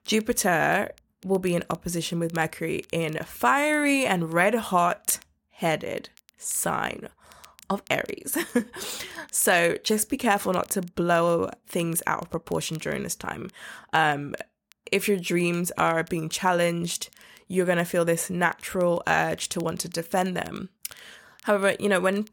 Jupiter will be in opposition with Mercury in a fiery and red hot headed sign of Aries. so just be careful not to blow things out of proportion during this time. Um, if your dreams are being challenged, you're going to feel this natural urge to want to defend them. However, you know, when